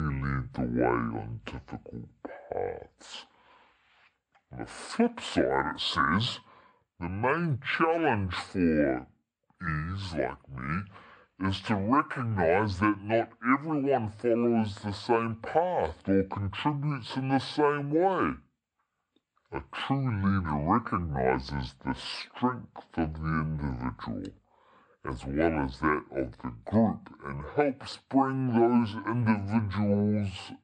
lead the way on difficult paths. On the flip side, it says the main challenge for Ease, like me, is to recognize that not everyone follows the same path or contributes in the same way. A true leader recognizes the strength of the individual as well as that of the group and helps bring those individuals'